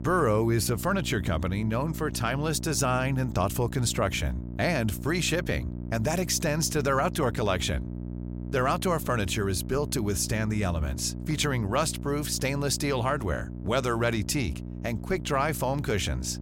Burrow is a furniture company known for timeless design and thoughtful construction, and free shipping, and that extends to their outdoor collection. Their outdoor furniture is built to withstand the elements, featuring rust-proof stainless steel hardware, weather-ready teak, and quick-dry foam cushions.